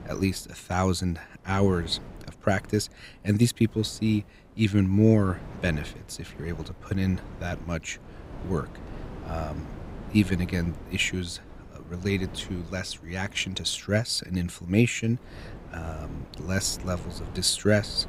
at least a thousand hours of practice, and these people see. Even more benefits if you're able to put in that much work. Um, even again, issues related to less reaction to stress and inflammation, um, less levels of distress,